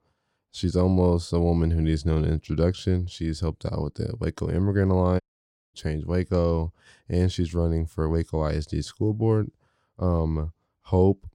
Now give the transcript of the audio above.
She's almost a woman who needs no introduction. She's helped out with the Waco Immigrant Alliance, with Change Waco, and she's running for Waco ISD School Board. Um... Hope